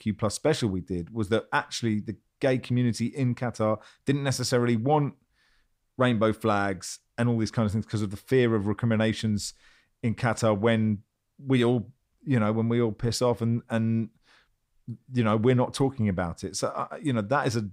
plus special we did, was that actually the gay community in Qatar didn't necessarily want rainbow flags and all these kinds of things because of the fear of recriminations in Qatar when we all, you know, when we all piss off and and you know, we're not talking about it. so, uh, you know, that is a,